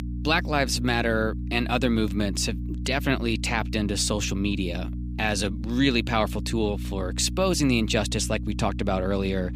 Black Lives Matter and other movements have definitely tapped into social media as a really powerful tool for exposing the injustice like we talked about earlier